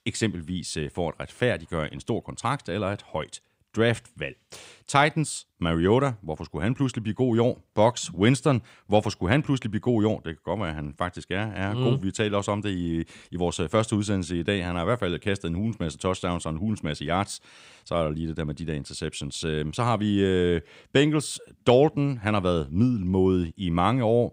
eksempelvis for at retfærdiggøre en stor kontrakt eller et højt Draft draftvalg. Titans, Mariota, hvorfor skulle han pludselig blive god i år? Box, Winston, hvorfor skulle han pludselig blive god i år? Det kan godt være, at han faktisk er, er mm. god. Vi talte også om det i, i vores første udsendelse i dag. Han har i hvert fald kastet en hulens masse touchdowns og en hulens masse yards. Så er der lige det der med de der interceptions. Så har vi Bengals, Dalton, han har været middelmodig i mange år.